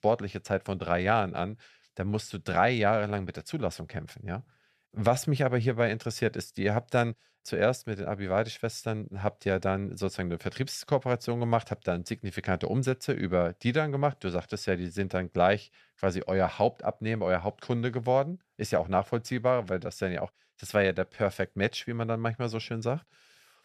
Zeit von drei Jahren an, dann musst du drei Jahre lang mit der Zulassung kämpfen, ja. Was mich aber hierbei interessiert, ist, ihr habt dann zuerst mit den Abiwardi-Schwestern, habt ihr ja dann sozusagen eine Vertriebskooperation gemacht, habt dann signifikante Umsätze über die dann gemacht. Du sagtest ja, die sind dann gleich quasi euer Hauptabnehmer, euer Hauptkunde geworden. Ist ja auch nachvollziehbar, weil das dann ja auch, das war ja der Perfect Match, wie man dann manchmal so schön sagt.